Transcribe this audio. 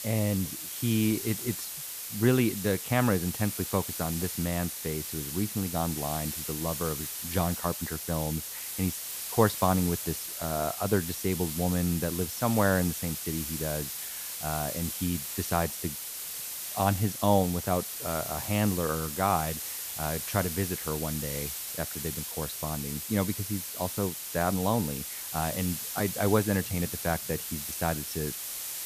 and he, it, it's, Really, the camera is intensely focused on this man's face, who has recently gone blind. He's a lover of John Carpenter films, and he's corresponding with this uh, other disabled woman that lives somewhere in the same city he does. Uh, and he decides to, on his own, without uh, a handler or guide, uh, try to visit her one day after they've been corresponding. You know, because he's also sad and lonely. Uh, and I, I was entertained at the fact that he's decided to.